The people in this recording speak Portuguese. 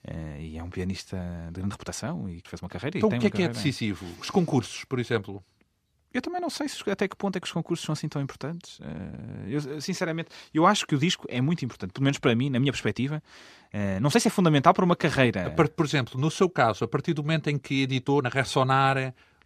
e é um pianista de grande reputação e que fez uma carreira. E então, tem o que é carreira. que é decisivo? Os concursos, por exemplo? Eu também não sei se, até que ponto é que os concursos são assim tão importantes. Eu, sinceramente, eu acho que o disco é muito importante, pelo menos para mim, na minha perspectiva. Não sei se é fundamental para uma carreira. Por exemplo, no seu caso, a partir do momento em que editou na Ressonare